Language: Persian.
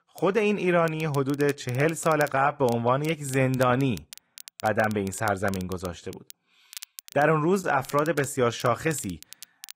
خود این ایرانی حدود چهل سال قبل به عنوان یک زندانی قدم به این سرزمین گذاشته بود. در اون روز افراد بسیار شاخصی